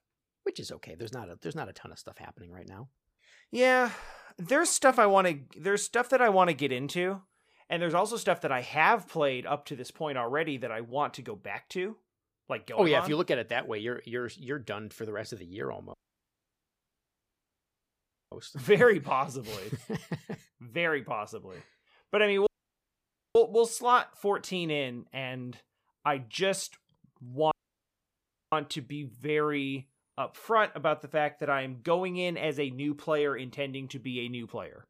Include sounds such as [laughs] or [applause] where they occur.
which is okay there's not a there's not a ton of stuff happening right now. Yeah, there's stuff I want to there's stuff that I want to get into and there's also stuff that I have played up to this point already that I want to go back to like going oh yeah on. if you look at it that way you' you're you're done for the rest of the year almost very possibly [laughs] very possibly. [laughs] But I mean we'll, we'll slot 14 in and I just want to be very upfront about the fact that I'm going in as a new player intending to be a new player.